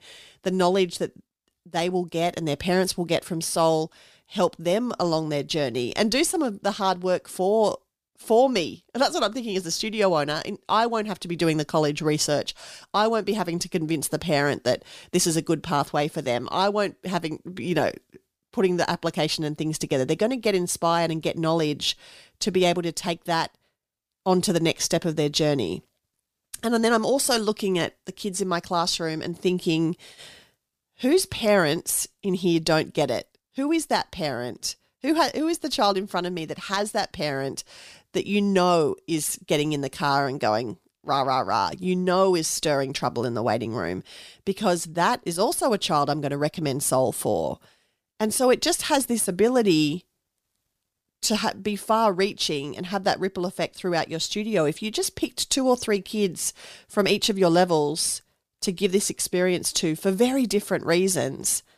the knowledge that they will get and their parents will get from Seoul help them along their journey and do some of the hard work for? For me. And that's what I'm thinking as a studio owner. I won't have to be doing the college research. I won't be having to convince the parent that this is a good pathway for them. I won't having, you know, putting the application and things together. They're going to get inspired and get knowledge to be able to take that onto the next step of their journey. And then I'm also looking at the kids in my classroom and thinking whose parents in here don't get it? Who is that parent? Who who is the child in front of me that has that parent? That you know is getting in the car and going rah, rah, rah. You know is stirring trouble in the waiting room because that is also a child I'm going to recommend Soul for. And so it just has this ability to ha- be far reaching and have that ripple effect throughout your studio. If you just picked two or three kids from each of your levels to give this experience to for very different reasons,